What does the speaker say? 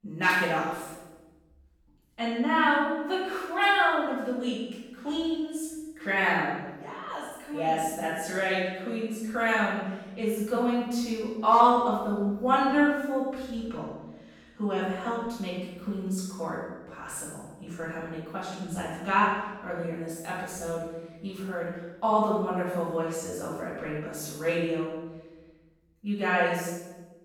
Knock it off. And now the crown of the week, Queen's Crown. Yes, Queen. Yes, that's right. Queen's Crown is going to all of the wonderful people. Who have helped make Queen's Court possible? You've heard how many questions I've got earlier in this episode. You've heard all the wonderful voices over at BrainBuster Radio. You guys,